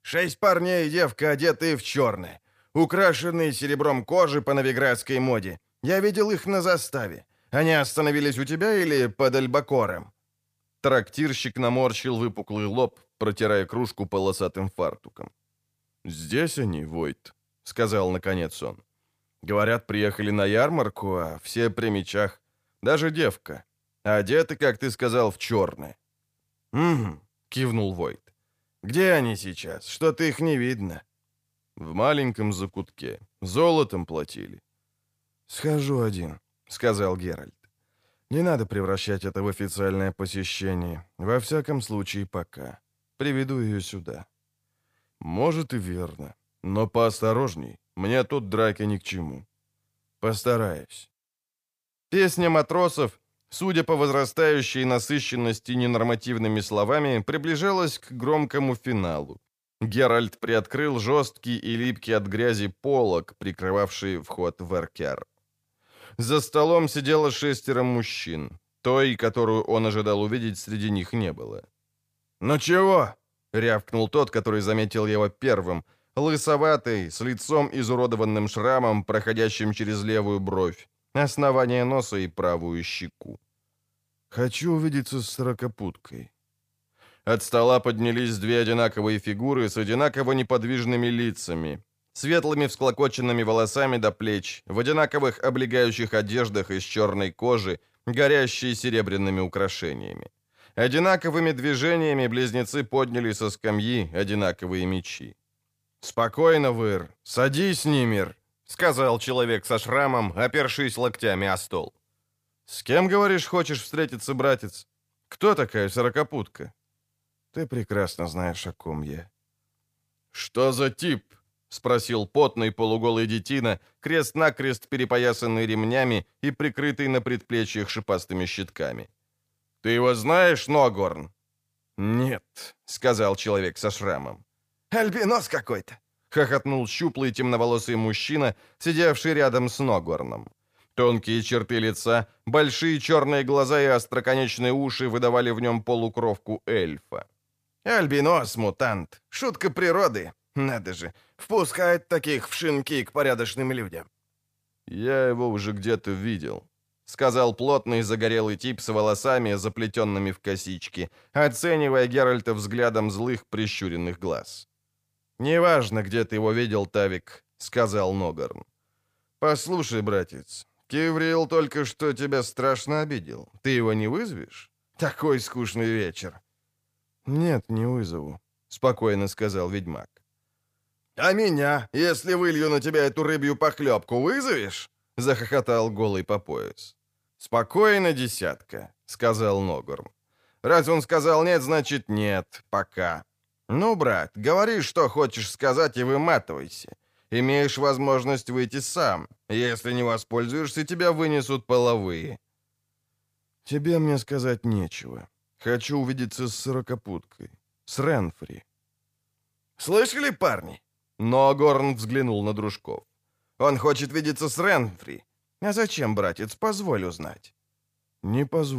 «Шесть парней и девка, одетые в черные, украшенные серебром кожи по новиградской моде. Я видел их на заставе. Они остановились у тебя или под Альбакором?» Трактирщик наморщил выпуклый лоб, протирая кружку полосатым фартуком. «Здесь они, Войт», Сказал наконец он. Говорят, приехали на ярмарку, а все при мечах даже девка, Одета, как ты сказал, в черные. Ммм. Угу", кивнул Войд. Где они сейчас? Что-то их не видно. В маленьком закутке, золотом платили. Схожу один, сказал Геральт. Не надо превращать это в официальное посещение, во всяком случае, пока, приведу ее сюда. Может, и верно. Но поосторожней, мне тут драки ни к чему. Постараюсь. Песня матросов, судя по возрастающей насыщенности ненормативными словами, приближалась к громкому финалу. Геральт приоткрыл жесткий и липкий от грязи полок, прикрывавший вход в аркер. За столом сидело шестеро мужчин. Той, которую он ожидал увидеть, среди них не было. «Ну чего?» — рявкнул тот, который заметил его первым, лысоватый, с лицом изуродованным шрамом, проходящим через левую бровь, основание носа и правую щеку. «Хочу увидеться с сорокопуткой». От стола поднялись две одинаковые фигуры с одинаково неподвижными лицами, светлыми всклокоченными волосами до плеч, в одинаковых облегающих одеждах из черной кожи, горящие серебряными украшениями. Одинаковыми движениями близнецы подняли со скамьи одинаковые мечи. «Спокойно, Выр. Садись, Нимир», — сказал человек со шрамом, опершись локтями о стол. «С кем, говоришь, хочешь встретиться, братец? Кто такая сорокопутка?» «Ты прекрасно знаешь, о ком я». «Что за тип?» — спросил потный полуголый детина, крест-накрест перепоясанный ремнями и прикрытый на предплечьях шипастыми щитками. «Ты его знаешь, Ногорн?» «Нет», — сказал человек со шрамом. «Альбинос какой-то!» — хохотнул щуплый темноволосый мужчина, сидевший рядом с Ногорном. Тонкие черты лица, большие черные глаза и остроконечные уши выдавали в нем полукровку эльфа. «Альбинос, мутант! Шутка природы! Надо же! Впускает таких в шинки к порядочным людям!» «Я его уже где-то видел», — сказал плотный загорелый тип с волосами, заплетенными в косички, оценивая Геральта взглядом злых прищуренных глаз. «Неважно, где ты его видел, Тавик», — сказал Ногорн. — «Послушай, братец, Киврил только что тебя страшно обидел. Ты его не вызовешь? Такой скучный вечер». «Нет, не вызову», — спокойно сказал ведьмак. «А меня, если вылью на тебя эту рыбью похлебку, вызовешь?» — захохотал голый по пояс. «Спокойно, десятка», — сказал Ногорм. «Раз он сказал нет, значит нет, пока». «Ну, брат, говори, что хочешь сказать, и выматывайся. Имеешь возможность выйти сам. Если не воспользуешься, тебя вынесут половые». «Тебе мне сказать нечего. Хочу увидеться с Сорокопуткой, с Ренфри». «Слышали, парни?» Но Горн взглянул на Дружков. «Он хочет видеться с Ренфри. А зачем, братец, позволю знать?» «Не